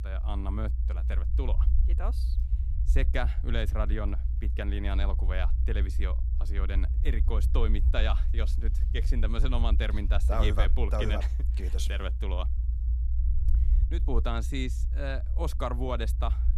Anna Möttölä. Tervetuloa. Kiitos. Sekä Yleisradion pitkän linjan elokuva- ja televisioasioiden erikoistoimittaja, jos nyt keksin tämmöisen oman termin tässä, J.P. Pulkkinen. Kiitos. Tervetuloa. Nyt puhutaan siis Oscar vuodesta